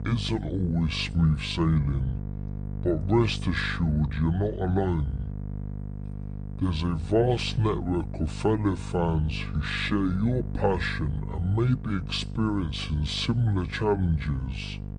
isn't always smooth sailing, but rest assured you're not alone. There's a vast network of fellow fans who share your passion and may be experiencing similar challenges.